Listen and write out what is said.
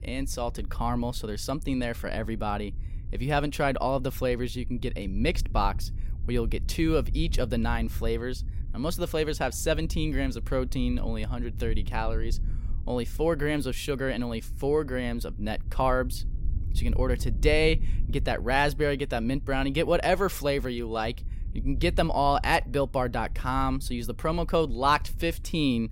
and salted caramel. So there's something there for everybody. If you haven't tried all of the flavors, you can get a mixed box where you'll get two of each of the nine flavors. Now, most of the flavors have 17 grams of protein, only 130 calories, only four grams of sugar, and only four grams of net carbs. So you can order today, get that raspberry, get that mint brownie, get whatever flavor you like. You can get them all at BuiltBar.com. So use the promo code LOCKED15